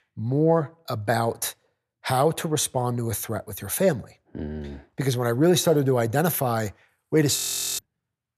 more about how to respond to a threat with your family. Mm-hmm. Because when I really started to identify, wait a